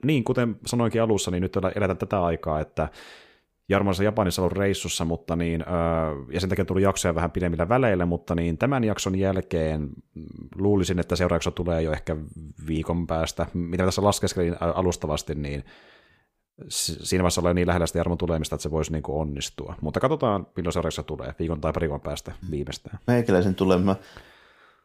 niin kuten sanoinkin alussa, niin nyt eletään tätä aikaa, että Jarmo on Japanissa ollut reissussa, mutta niin, ja sen takia tuli jaksoja vähän pidemmillä väleillä, mutta niin tämän jakson jälkeen luulisin, että seuraavaksi tulee jo ehkä viikon päästä, mitä tässä laskeskelin alustavasti, niin siinä vaiheessa ollaan niin lähellä Jarmo tulemista, että se voisi niin onnistua. Mutta katsotaan, milloin seuraavaksi se tulee, viikon tai parikon päästä viimeistään. Meikäläisen tulemme